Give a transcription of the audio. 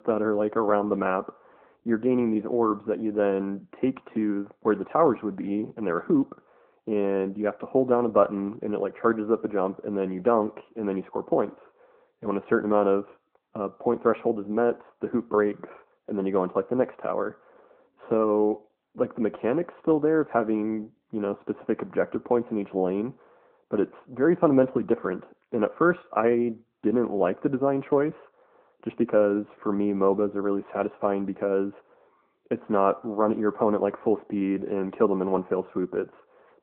that are like around the map, you're gaining these orbs that you then take to where the towers would be and they're a hoop. and you have to hold down a button and it like charges up a jump and then you dunk and then you score points. And when a certain amount of uh, point threshold is met, the hoop breaks and then you go into like the next tower. So like the mechanics still there of having you know, specific objective points in each lane, but it's very fundamentally different and at first i didn't like the design choice just because for me mobas are really satisfying because it's not run at your opponent like full speed and kill them in one fail swoop it's